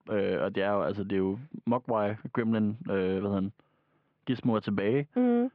øh, og det er jo, altså det er jo Mocky, Gremlin, øh, hvad han? Gizmo er tilbage,